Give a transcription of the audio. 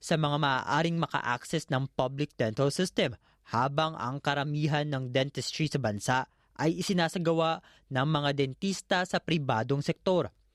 sa mga maaaring maka-access ng public dental system habang ang karamihan ng dentistry sa bansa ay isinasagawa ng mga dentista sa pribadong sektor.